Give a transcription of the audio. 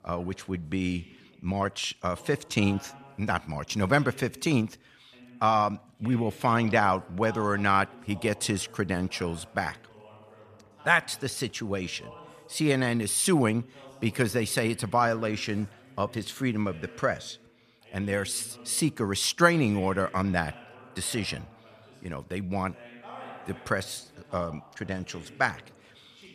uh, which would be March uh, 15th, not March, November 15th. Um, we will find out whether or not he gets his credentials back. that's the situation. cnn is suing because they say it's a violation of his freedom of the press, and they're seek a restraining order on that decision. you know, they want the press' um, credentials back.